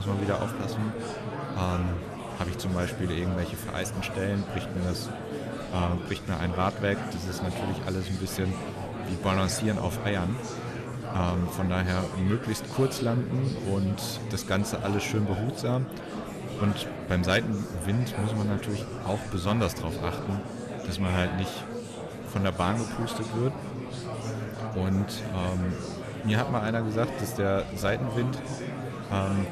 man wieder aufpassen. Ähm, Habe ich zum Beispiel irgendwelche vereisten Stellen, bricht mir das, äh, bricht mir ein Rad weg. Das ist natürlich alles ein bisschen wie Balancieren auf Eiern. Ähm, von daher möglichst kurz landen und das Ganze alles schön behutsam und beim Seitenwind muss man natürlich auch besonders darauf achten, dass man halt nicht von der Bahn gepustet wird. Und ähm, mir hat mal einer gesagt, dass der Seitenwind ähm,